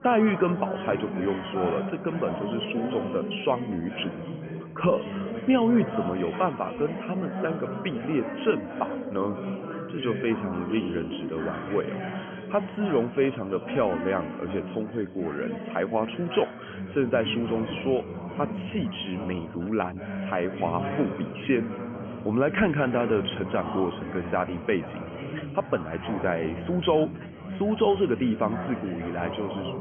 黛玉跟宝钗就不用说了，这根本就是书中的双女主。可妙玉怎么有办法跟他们三个并列正榜呢？这就非常令人值得玩味哦。她姿容非常的漂亮，而且聪慧过人，才华出众，甚至在书中说她气质美如兰，才华富比仙。我们来看看她的成长过程跟家庭背景。她本来住在苏州，苏州这个地方自古以来就是